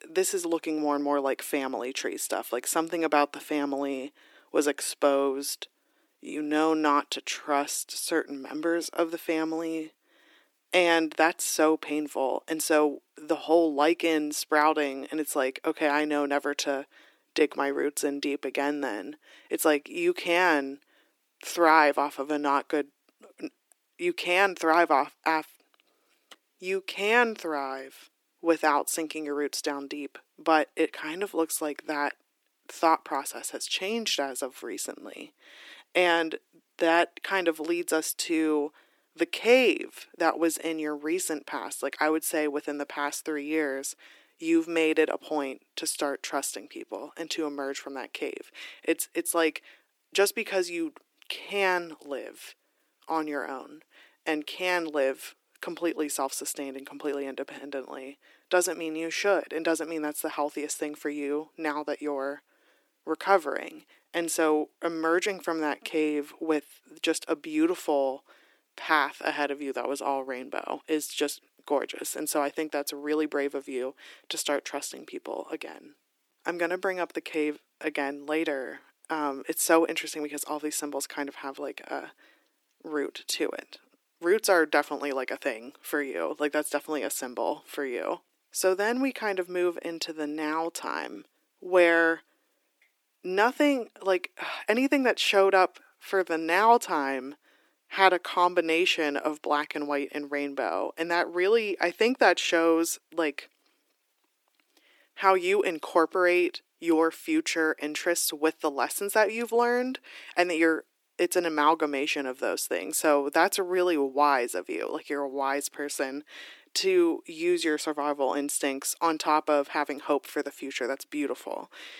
this is looking more and more like family tree stuff like something about the family was exposed you know not to trust certain members of the family and that's so painful and so the whole lichen sprouting, and it's like, okay, I know never to dig my roots in deep again. Then it's like you can thrive off of a not good. You can thrive off. Af, you can thrive without sinking your roots down deep. But it kind of looks like that thought process has changed as of recently, and that kind of leads us to the cave that was in your recent past like i would say within the past 3 years you've made it a point to start trusting people and to emerge from that cave it's it's like just because you can live on your own and can live completely self-sustained and completely independently doesn't mean you should and doesn't mean that's the healthiest thing for you now that you're recovering and so emerging from that cave with just a beautiful Path ahead of you that was all rainbow is just gorgeous. And so I think that's really brave of you to start trusting people again. I'm going to bring up the cave again later. Um, it's so interesting because all these symbols kind of have like a root to it. Roots are definitely like a thing for you. Like that's definitely a symbol for you. So then we kind of move into the now time where nothing like anything that showed up for the now time had a combination of black and white and rainbow and that really i think that shows like how you incorporate your future interests with the lessons that you've learned and that you're it's an amalgamation of those things so that's a really wise of you like you're a wise person to use your survival instincts on top of having hope for the future that's beautiful